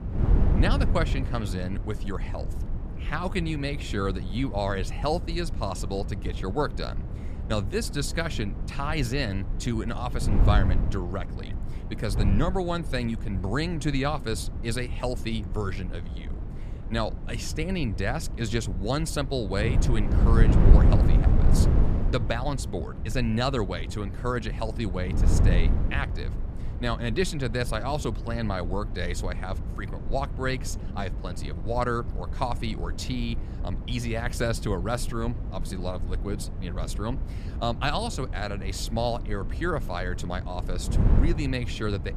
Now, the question comes in with your health. How can you make sure that you are as healthy as possible to get your work done? Now, this discussion ties in to an office environment directly because the number one thing you can bring to the office is a healthy version of you. Now, a standing desk is just one simple way to encourage more healthy habits, the balance board is another way to encourage a healthy way to stay active now in addition to this i also plan my workday so i have frequent walk breaks i have plenty of water or coffee or tea um, easy access to a restroom obviously a lot of liquids need a restroom um, i also added a small air purifier to my office to really make sure that the